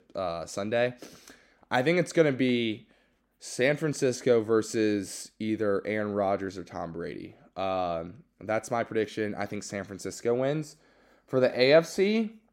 uh, sunday i think it's going to be san francisco versus either aaron rodgers or tom brady um, that's my prediction i think san francisco wins for the afc